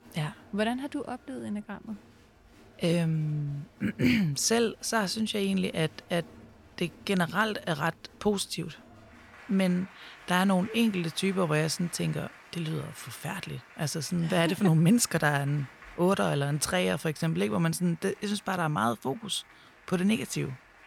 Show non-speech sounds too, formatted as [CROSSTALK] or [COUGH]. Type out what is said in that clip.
Ja. Hvordan har du oplevet enagrammet? Øhm, [COUGHS] selv så synes jeg egentlig, at, at det generelt er ret positivt. Men der er nogle enkelte typer, hvor jeg sådan tænker, det lyder forfærdeligt. Altså, sådan hvad er det for nogle [LAUGHS] mennesker der er en 8 eller en 3 for eksempel, ikke hvor man sådan det, jeg synes bare der er meget fokus på det negative.